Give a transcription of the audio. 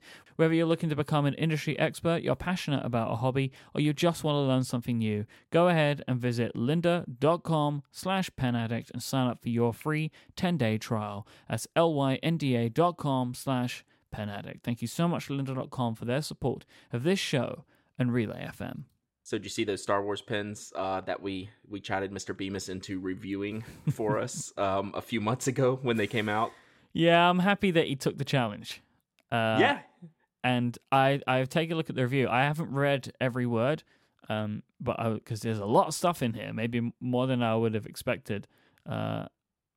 Whether you're looking to become an industry expert, you're passionate about a hobby, or you just want to learn something new, go ahead and visit slash penaddict and sign up for your free 10 day trial. That's slash penaddict. Thank you so much to lynda.com for their support of this show and Relay FM. So did you see those Star Wars pens uh, that we, we chatted Mr. Bemis into reviewing for us um, a few months ago when they came out? Yeah, I'm happy that he took the challenge. Uh, yeah, and I I've taken a look at the review. I haven't read every word, um, but because there's a lot of stuff in here, maybe more than I would have expected